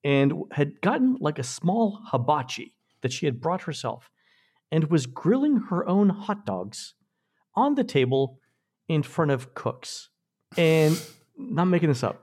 and had gotten like a small hibachi that she had brought herself and was grilling her own hot dogs on the table in front of cooks. And not making this up,